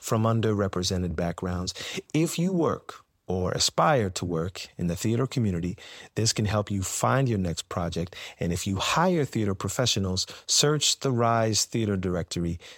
from underrepresented backgrounds. If you work, or aspire to work in the theater community, this can help you find your next project. And if you hire theater professionals, search the Rise Theater directory